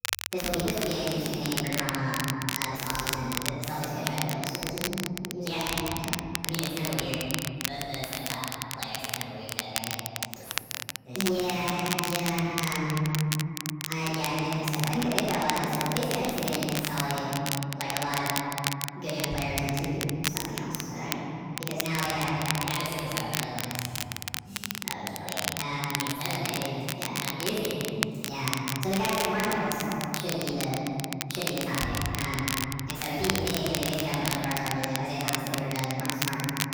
This will be this will be an interesting thing for drama uh, this offseason. the The Celtics could try to build a super team using yeah. this pick. So, I mean, it's kind of a weird. Both of those like top players are kind of a weird fit, right? They... Yeah, yeah. Um I yeah. I, I think so. I think that they've got a lot of decisions. Basically, I just think they need to consolidate, like a lot of good young players into something else, um, right. because now they have they have their superstar with Kelly Linek. oh, Kelly! Um, Game seven, baby. Yeah, nothing easy. Yeah. So the guys, Markel Fultz should be the should be the top pick um, and so if he if they take him they basically have a bunch of guards already they have Isaiah Thomas they have Avery Bradley they have Marcus Smart